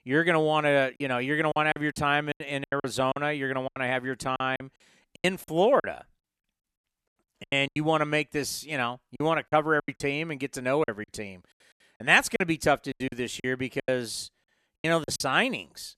you're going to want to you know you're going to want to have your time in, in arizona you're going to want to have your time in florida and you want to make this you know you want to cover every team and get to know every team and that's going to be tough to do this year because you know the signings